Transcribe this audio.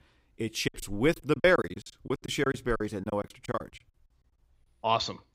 It ships with the berries, with the sherry's berries at no extra charge. Awesome.